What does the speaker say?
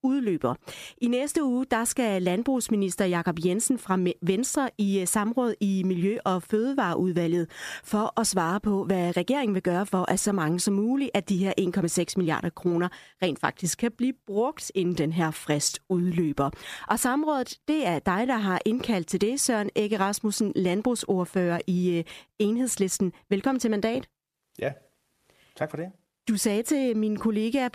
udløber. I næste uge, der skal landbrugsminister Jakob Jensen fra Venstre i samråd i Miljø- og Fødevareudvalget for at svare på, hvad regeringen vil gøre for, at så mange som muligt af de her 1,6 milliarder kroner rent faktisk kan blive brugt, inden den her frist udløber. Og samrådet, det er dig, der har indkaldt til det, Søren Ege Rasmussen, landbrugsordfører i uh, enhedslisten. Velkommen til mandat. Ja, tak for det. Du sagde til min kollega